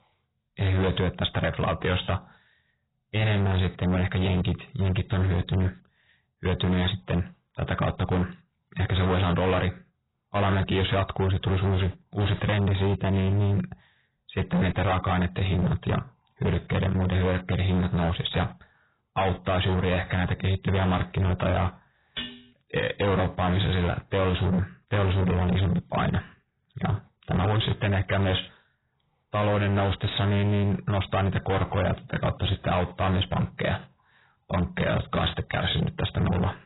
he hyötyä tästä reflaatiosta enemmän sitten, kuin ehkä jenkit, jenkit on hyötynyt, hyötynyt, ja sitten tätä kautta, kun ehkä se USA dollari alamäki, jos jatkuu, se tulisi uusi, uusi, trendi siitä, niin, niin sitten niiden raaka-aineiden hinnat ja hyödykkeiden, muiden hyödykkeiden hinnat nousisi ja auttaisi juuri ehkä näitä kehittyviä markkinoita ja Eurooppaa, missä sillä teollisuuden, teollisuudella on isompi paino. Ja tämä voisi sitten ehkä myös talouden noustessa niin, niin, nostaa niitä korkoja ja tätä kautta sitten auttaa myös pankkeja, pankkeja jotka on sitten kärsinyt tästä nolla,